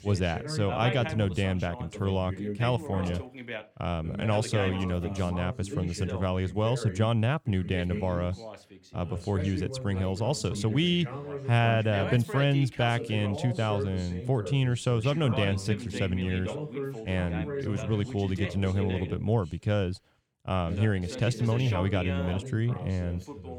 was at so i got to know dan back in turlock california um, and also you know that john knapp is from the central valley as well so john knapp knew dan navara uh, before he was at spring hills also so we had uh, been friends back in two thousand fourteen or so, so I've known Dan six or seven years, and it was really cool to get to know him a little bit more because um, hearing his testimony, how he got into ministry, and